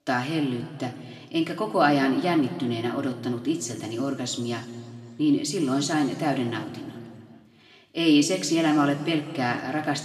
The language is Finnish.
hellyyttä, enkä koko ajan jännittyneenä odottanut itseltäni orgasmia, niin silloin sain täyden nautinnon. Ei seksielämä ole pelkkää